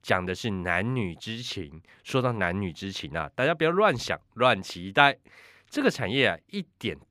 讲的是男女之情。说到男女之情啊，大家不要乱想、乱期待。这个产业啊，一点